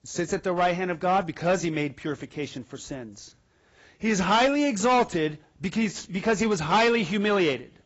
sits at the right hand of God because He made purification for sins. He is highly exalted because He was highly humiliated.